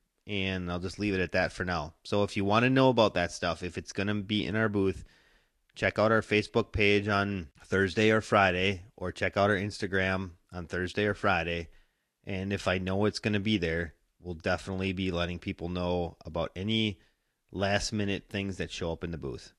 and I'll just leave it at that for now. So if you want to know about that stuff, if it's going to be in our booth, check out our Facebook page on Thursday or Friday, or check out our Instagram on thursday or friday and if i know it's going to be there we'll definitely be letting people know about any last minute things that show up in the booth